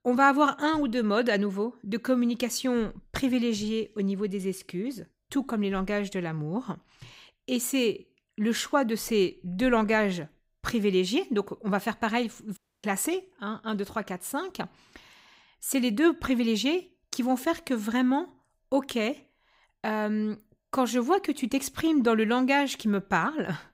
on va avoir un ou deux modes à nouveau de communication privilégiée au niveau des excuses, tout comme les langages de l'amour et c'est le choix de ces deux langages privilégiés, donc on va faire pareil, vous classez, hein? un, deux, trois, quatre, cinq, c'est les deux privilégiés qui vont faire que vraiment, ok, euh, quand je vois que tu t'exprimes dans le langage qui me parle,